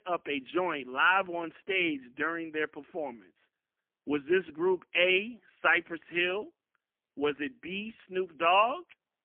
up a joint live on stage during their performance. Was this group A, Cypress Hill? Was it B, Snoop Dogg?